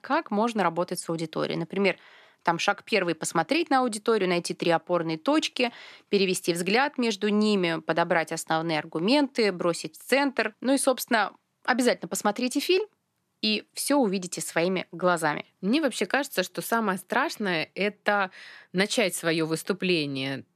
как можно работать с аудиторией. Например, там шаг первый – посмотреть на аудиторию, найти три опорные точки, перевести взгляд между ними, подобрать основные аргументы, бросить в центр. Ну и, собственно, обязательно посмотрите фильм, и все увидите своими глазами. Мне вообще кажется, что самое страшное ⁇ это начать свое выступление.